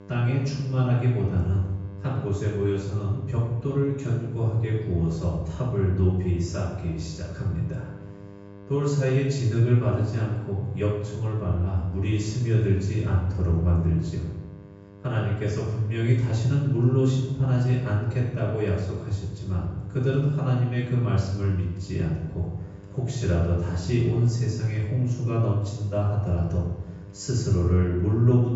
충만하기보다는 한 곳에 모여서는 벽돌을 견고하게 구워서 탑을 높이 쌓기 시작합니다. 돌 사이에 진흙을 바르지 않고 역청을 발라 물이 스며들지 않도록 만들지요. 하나님께서 분명히 다시는 물로 심판하지 않겠다고 약속하셨지만 그들은 하나님의 그 말씀을 믿지 않고 혹시라도 다시 온 세상에 홍수가 넘친다 하더라도 스스로를